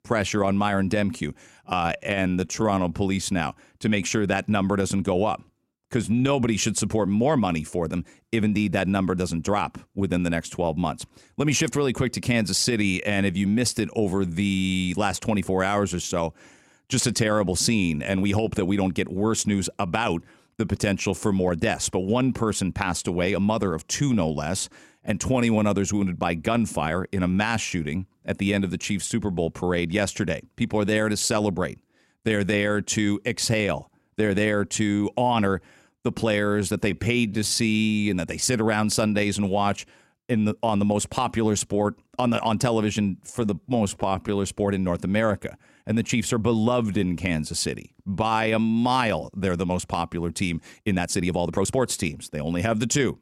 pressure on Myron Demkew uh, and the Toronto Police now to make sure that number doesn't go up because nobody should support more money for them if indeed that number doesn't drop within the next 12 months. Let me shift really quick to Kansas City. And if you missed it over the last 24 hours or so, just a terrible scene, and we hope that we don't get worse news about the potential for more deaths. But one person passed away, a mother of two, no less, and 21 others wounded by gunfire in a mass shooting at the end of the Chiefs Super Bowl parade yesterday. People are there to celebrate, they're there to exhale, they're there to honor the players that they paid to see and that they sit around Sundays and watch in the, on the most popular sport on the on television for the most popular sport in North America and the Chiefs are beloved in Kansas City by a mile they're the most popular team in that city of all the pro sports teams they only have the two